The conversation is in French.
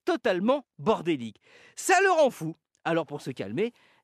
totalement bordélique. Ça le rend fou. Alors, pour se calmer,